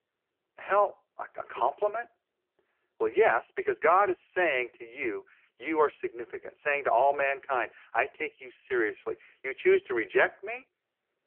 hell like a compliment well, yes, because God is saying to you, you are significant, saying to all mankind, I take you seriously. You choose to reject me,